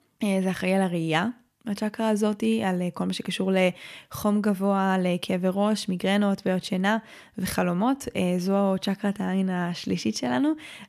זה אחראי על הראייה, הצ'קרה הזאתי, על כל מה שקשור לחום גבוה, לכאבי ראש, מיגרנות, טביעות שינה וחלומות, זו צ'קרת העין השלישית שלנו,